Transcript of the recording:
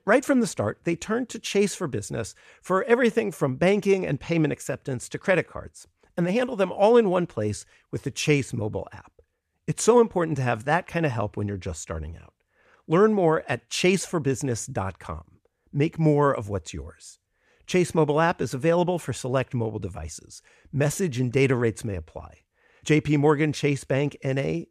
right from the start, they turned to Chase for Business for everything from banking and payment acceptance to credit cards. And they handle them all in one place with the Chase mobile app. It's so important to have that kind of help when you're just starting out. Learn more at chaseforbusiness.com. Make more of what's yours. Chase mobile app is available for select mobile devices. Message and data rates may apply. JP Morgan Chase Bank NA